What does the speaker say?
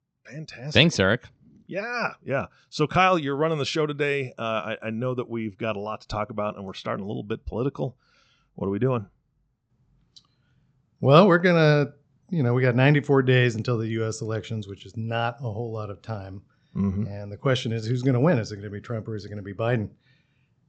Fantastic. Thanks, Eric. Yeah. Yeah. So, Kyle, you're running the show today. Uh, I, I know that we've got a lot to talk about, and we're starting a little bit political. What are we doing? Well, we're going to, you know, we got 94 days until the US elections, which is not a whole lot of time. Mm-hmm. And the question is, who's going to win? Is it going to be Trump or is it going to be Biden?